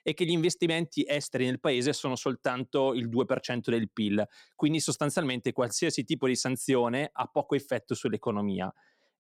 e che gli investimenti esteri nel paese sono soltanto il 2% del PIL. Quindi sostanzialmente qualsiasi tipo di sanzione ha poco effetto sull'economia.